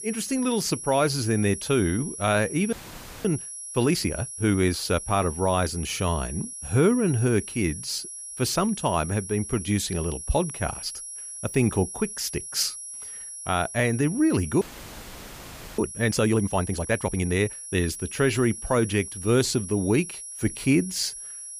interesting little surprises in there too. Uh, even Felicia, who is uh, part of Rise and Shine, her and her kids for some time have been producing a little podcast, a thing called Quick Sticks. Uh, and they're really good. And so you'll even find things like that dropping in there. There's the Treasury Project verse of the week for kids. Uh,